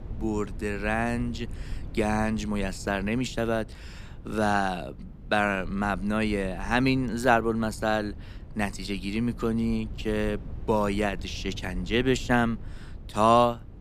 رنج گنج میسر نمی شود و بر مبنای همین ضرب المثل نتیجه گیری میکنی که باید شکنجه بشم تا